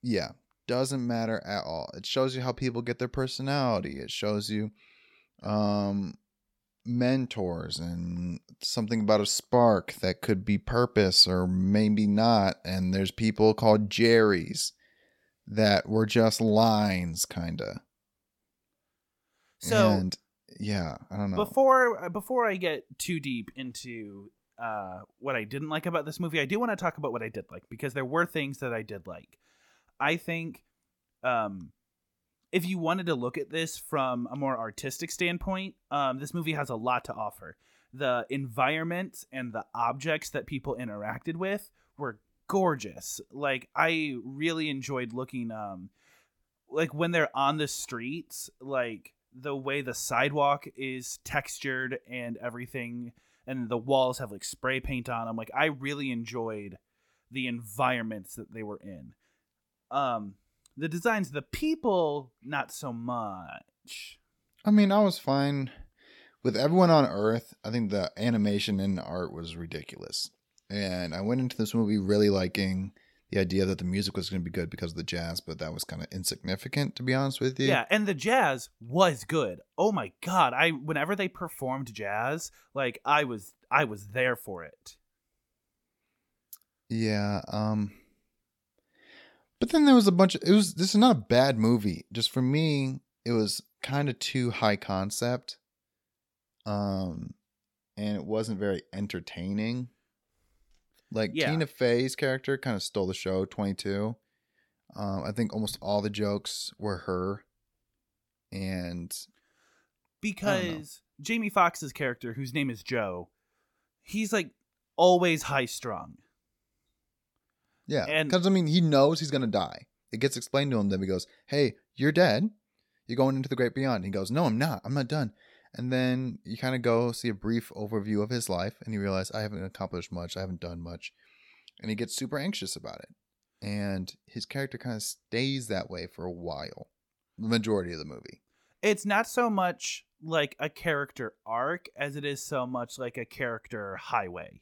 yeah doesn't matter at all it shows you how people get their personality it shows you um mentors and something about a spark that could be purpose or maybe not and there's people called jerry's that were just lines kinda so and- yeah, I don't know. Before before I get too deep into uh what I didn't like about this movie, I do want to talk about what I did like because there were things that I did like. I think um if you wanted to look at this from a more artistic standpoint, um this movie has a lot to offer. The environment and the objects that people interacted with were gorgeous. Like I really enjoyed looking um like when they're on the streets like the way the sidewalk is textured and everything and the walls have like spray paint on them like i really enjoyed the environments that they were in um the designs the people not so much i mean i was fine with everyone on earth i think the animation and the art was ridiculous and i went into this movie really liking idea that the music was going to be good because of the jazz but that was kind of insignificant to be honest with you. Yeah, and the jazz was good. Oh my god, I whenever they performed jazz, like I was I was there for it. Yeah, um but then there was a bunch of it was this is not a bad movie. Just for me, it was kind of too high concept um and it wasn't very entertaining like yeah. Tina Fey's character kind of stole the show 22. Um, I think almost all the jokes were her. And because Jamie Foxx's character whose name is Joe, he's like always high strung. Yeah. Cuz I mean he knows he's going to die. It gets explained to him then he goes, "Hey, you're dead. You're going into the great beyond." He goes, "No, I'm not. I'm not done." and then you kind of go see a brief overview of his life and you realize i haven't accomplished much i haven't done much and he gets super anxious about it and his character kind of stays that way for a while the majority of the movie it's not so much like a character arc as it is so much like a character highway